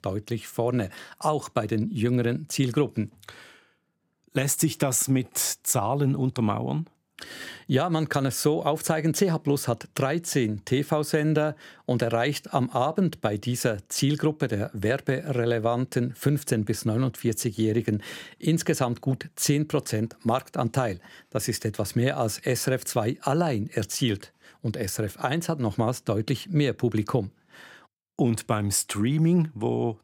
deutlich vorne, auch bei den jüngeren Zielgruppen. Lässt sich das mit Zahlen untermauern? Ja, man kann es so aufzeigen. CH Plus hat 13 TV-Sender und erreicht am Abend bei dieser Zielgruppe der werberelevanten 15- bis 49-Jährigen insgesamt gut 10% Marktanteil. Das ist etwas mehr als SRF 2 allein erzielt. Und SRF1 hat nochmals deutlich mehr Publikum. Und beim Streaming, wo